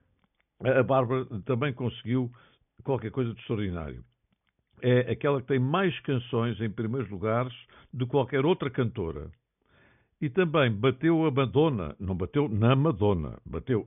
A Bárbara também conseguiu qualquer coisa de extraordinário. É aquela que tem mais canções em primeiros lugares do que qualquer outra cantora. E também bateu a Madonna, não bateu na Madonna, bateu